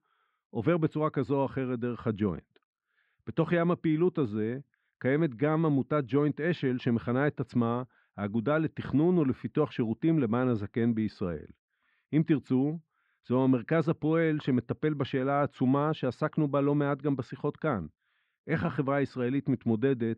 עובר בצורה כזו או אחרת דרך הג'וינט. בתוך ים הפעילות הזה, קיימת גם עמותת ג'וינט אשל שמכנה את עצמה האגודה לתכנון ולפיתוח שירותים למען הזקן בישראל. אם תרצו, זהו המרכז הפועל שמטפל בשאלה העצומה שעסקנו בה לא מעט גם בשיחות כאן, איך החברה הישראלית